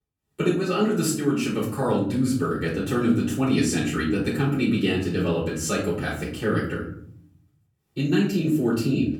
But it was under the stewardship of Carl Duisberg at the turn of the 20th century that the company began to develop its psychopathic character. In 1914,